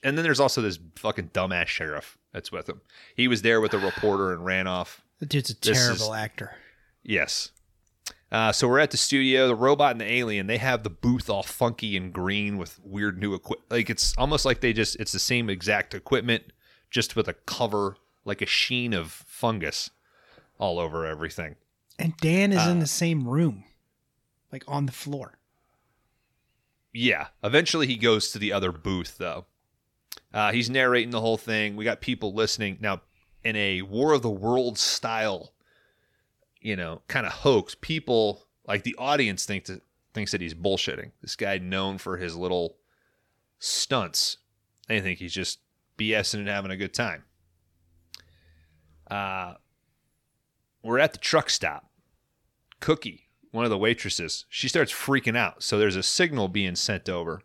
and then there's also this fucking dumbass sheriff that's with him he was there with a the reporter and ran off the dude's a this terrible is- actor yes uh, so we're at the studio the robot and the alien they have the booth all funky and green with weird new equipment like it's almost like they just it's the same exact equipment just with a cover like a sheen of fungus all over everything and dan is uh- in the same room like on the floor yeah. Eventually he goes to the other booth though. Uh he's narrating the whole thing. We got people listening. Now in a War of the World style, you know, kind of hoax, people like the audience think that thinks that he's bullshitting. This guy known for his little stunts. They think he's just BSing and having a good time. Uh we're at the truck stop. Cookie. One of the waitresses, she starts freaking out. So there's a signal being sent over.